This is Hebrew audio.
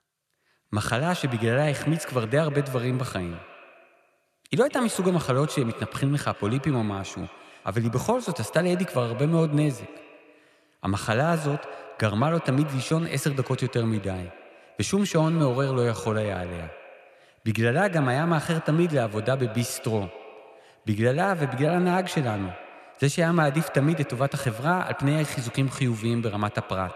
מחלה שבגללה החמיץ כבר די הרבה דברים בחיים. היא לא הייתה מסוג המחלות שמתנפחים לך, פוליפים או משהו, אבל היא בכל זאת עשתה לאדי כבר הרבה מאוד נזק. המחלה הזאת גרמה לו תמיד לישון עשר דקות יותר מדי, ושום שעון מעורר לא יכול היה עליה. בגללה גם היה מאחר תמיד לעבודה בביסטרו. בגללה ובגלל הנהג שלנו, זה שהיה מעדיף תמיד את טובת החברה על פני החיזוקים חיוביים ברמת